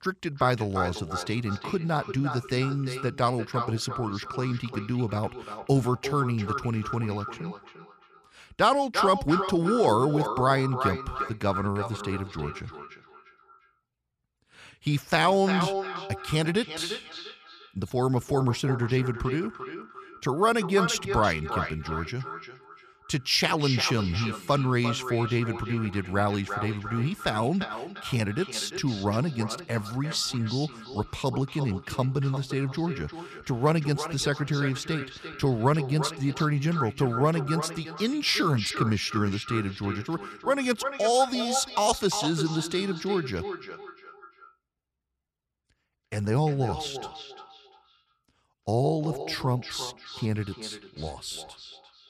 by the laws of the state and could not do the things that Donald Trump and his supporters claimed he could do about overturning the 2020 election, Donald Trump went to war with Brian Gimp, the governor of the state of Georgia. He found a candidate in the form of former Senator David Perdue to run against Brian Kemp in Georgia, to challenge him. He fundraised for David Perdue. He did rallies for David Perdue. He found candidates to run against every single Republican incumbent in the state of Georgia, to run against the Secretary of State, to run against the Attorney General, to run against the Insurance Commissioner in the state of Georgia, to run against all these offices in the state of Georgia. And they all lost. All of Trump's candidates lost,